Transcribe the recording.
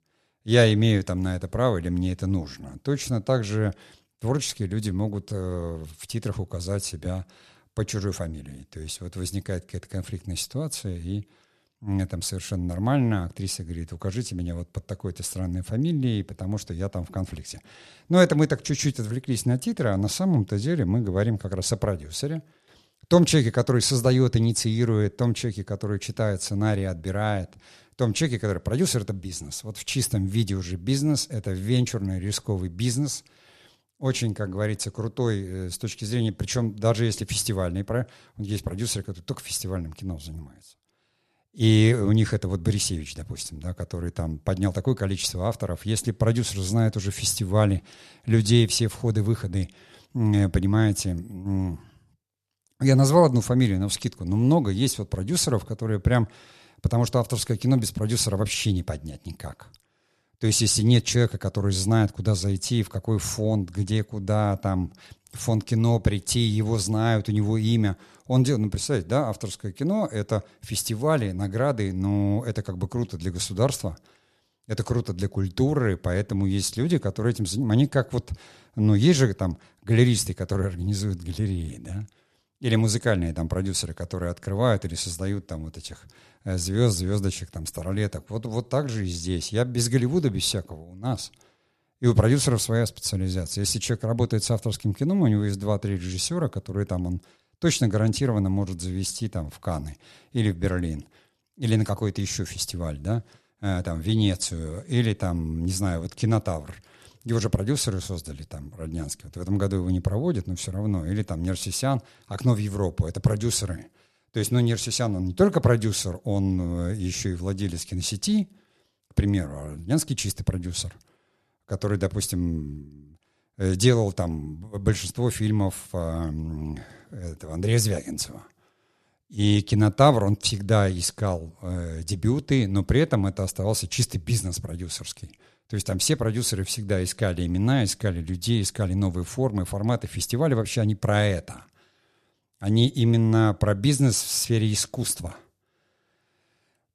я имею там на это право или мне это нужно точно так же творческие люди могут в титрах указать себя по чужой фамилии. то есть вот возникает какая то конфликтная ситуация и там совершенно нормально актриса говорит укажите меня вот под такой то странной фамилией потому что я там в конфликте но это мы так чуть чуть отвлеклись на титры а на самом то деле мы говорим как раз о продюсере том человеке, который создает, инициирует, том человеке, который читает сценарии, отбирает, том человеке, который продюсер, это бизнес. Вот в чистом виде уже бизнес, это венчурный рисковый бизнес, очень, как говорится, крутой с точки зрения, причем даже если фестивальный проект, есть продюсеры, которые только фестивальным кино занимаются. И у них это вот Борисевич, допустим, да, который там поднял такое количество авторов. Если продюсер знает уже фестивали, людей, все входы-выходы, понимаете, я назвал одну фамилию на вскидку, но много есть вот продюсеров, которые прям... Потому что авторское кино без продюсера вообще не поднять никак. То есть если нет человека, который знает, куда зайти, в какой фонд, где, куда, там, в фонд кино прийти, его знают, у него имя. Он делает, ну, представляете, да, авторское кино — это фестивали, награды, но это как бы круто для государства, это круто для культуры, поэтому есть люди, которые этим занимаются. Они как вот, ну, есть же там галеристы, которые организуют галереи, да, или музыкальные там продюсеры, которые открывают или создают там вот этих звезд, звездочек, там старолеток. Вот, вот так же и здесь. Я без Голливуда, без всякого у нас. И у продюсеров своя специализация. Если человек работает с авторским кино, у него есть два-три режиссера, которые там он точно гарантированно может завести там в Каны или в Берлин, или на какой-то еще фестиваль, да, там в Венецию, или там, не знаю, вот Кинотавр. Его же продюсеры создали там Роднянский. Вот в этом году его не проводят, но все равно. Или там Нерсисян, окно в Европу, это продюсеры. То есть, ну, нерсисян он не только продюсер, он еще и владелец киносети, к примеру, роднянский чистый продюсер, который, допустим, делал там большинство фильмов э, этого, Андрея Звягинцева. И кинотавр, он всегда искал э, дебюты, но при этом это оставался чистый бизнес-продюсерский. То есть там все продюсеры всегда искали имена, искали людей, искали новые формы, форматы, фестивали. Вообще они про это. Они именно про бизнес в сфере искусства.